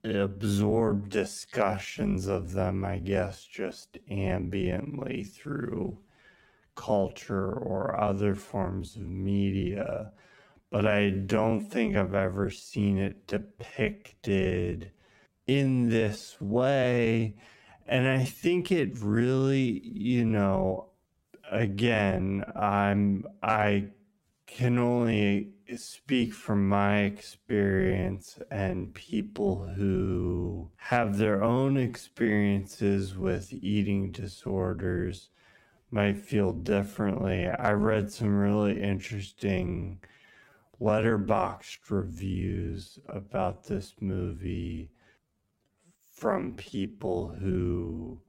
absorbed discussions of them, I guess, just ambiently through culture or other forms of media. But I don't think I've ever seen it depicted in this way. And I think it really, you know, again, I'm I can only speak from my experience and people who have their own experiences with eating disorders might feel differently. I read some really interesting letterboxed reviews about this movie from people who